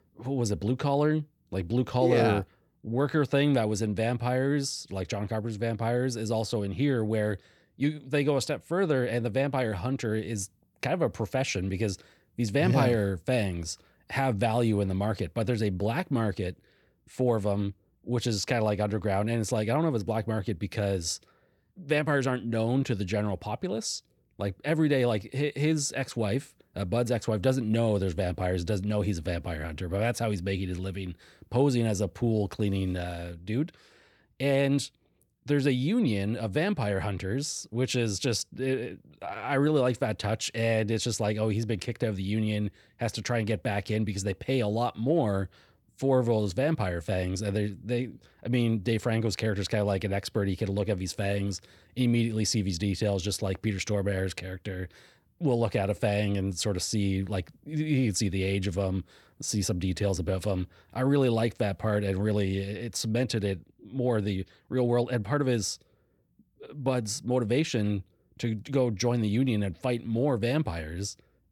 what was it blue collar like blue collar yeah. Worker thing that was in vampires, like John Carper's vampires, is also in here where you they go a step further and the vampire hunter is kind of a profession because these vampire yeah. fangs have value in the market, but there's a black market for them, which is kind of like underground. And it's like, I don't know if it's black market because vampires aren't known to the general populace, like every day, like his ex wife. Uh, Bud's ex-wife doesn't know there's vampires, doesn't know he's a vampire hunter, but that's how he's making his living, posing as a pool cleaning uh, dude. And there's a union of vampire hunters, which is just, it, it, I really like that touch. And it's just like, oh, he's been kicked out of the union, has to try and get back in because they pay a lot more for those vampire fangs. And they, they I mean, Dave Franco's character is kind of like an expert. He can look at these fangs, immediately see these details, just like Peter Stormare's character. We'll look at a fang and sort of see, like, you can see the age of them, see some details about them. I really like that part and really it cemented it more the real world. And part of his bud's motivation to go join the union and fight more vampires